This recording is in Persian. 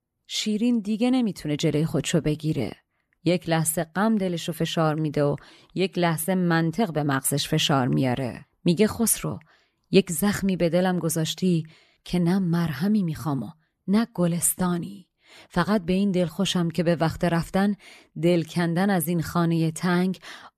شیرین دیگه نمیتونه جلی خودشو بگیره یک لحظه غم دلشو فشار میده و یک لحظه منطق به مغزش فشار میاره میگه خسرو یک زخمی به دلم گذاشتی که نه مرهمی میخوام نه گلستانی فقط به این دلخوشم که به وقت رفتن دل کندن از این خانه تنگ